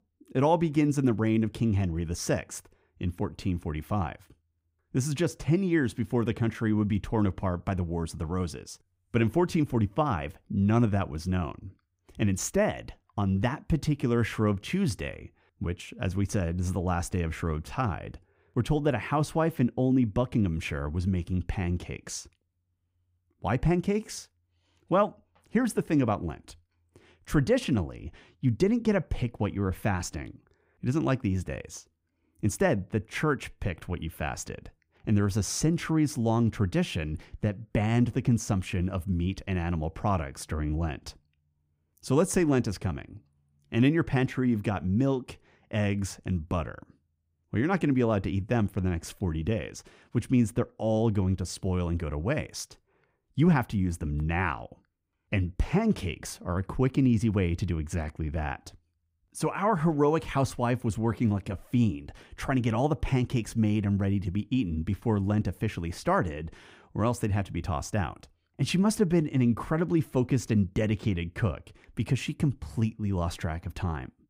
it all begins in the reign of King Henry VI in 1445. This is just 10 years before the country would be torn apart by the Wars of the Roses. But in 1445, none of that was known. And instead, on that particular Shrove Tuesday, which, as we said, is the last day of Shrove Tide, we're told that a housewife in only Buckinghamshire was making pancakes. Why pancakes? Well, here's the thing about Lent Traditionally, you didn't get to pick what you were fasting, it isn't like these days. Instead, the church picked what you fasted. And there is a centuries long tradition that banned the consumption of meat and animal products during Lent. So let's say Lent is coming, and in your pantry you've got milk, eggs, and butter. Well, you're not going to be allowed to eat them for the next 40 days, which means they're all going to spoil and go to waste. You have to use them now. And pancakes are a quick and easy way to do exactly that. So, our heroic housewife was working like a fiend, trying to get all the pancakes made and ready to be eaten before Lent officially started, or else they'd have to be tossed out. And she must have been an incredibly focused and dedicated cook because she completely lost track of time.